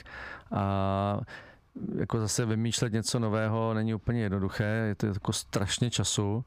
a jako zase vymýšlet něco nového není úplně jednoduché, je to jako strašně času